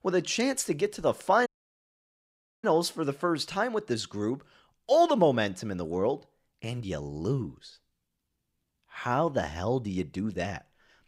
with a chance to get to the finals for the first time with this group all the momentum in the world and you lose how the hell do you do that